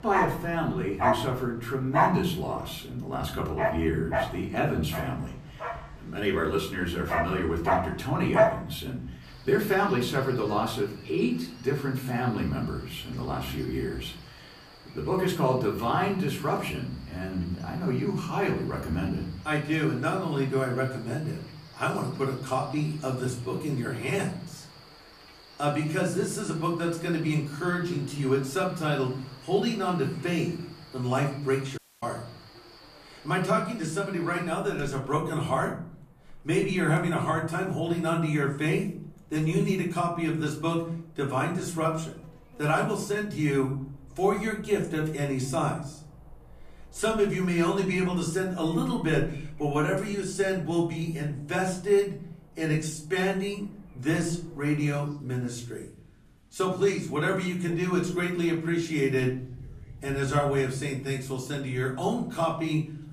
by a family who suffered tremendous loss in the last couple of years, the Evans family. Many of our listeners are familiar with Dr. Tony Evans, and their family suffered the loss of eight different family members in the last few years. The book is called Divine Disruption, and I know you highly recommend it. I do. And not only do I recommend it, I want to put a copy of this book in your hands uh, because this is a book that's going to be encouraging to you. It's subtitled Holding On to Faith When Life Breaks Your Heart. Am I talking to somebody right now that has a broken heart? Maybe you're having a hard time holding on to your faith, then you need a copy of this book, Divine Disruption, that I will send to you for your gift of any size. Some of you may only be able to send a little bit, but whatever you send will be invested in expanding this radio ministry. So please, whatever you can do, it's greatly appreciated. And as our way of saying thanks, we'll send you your own copy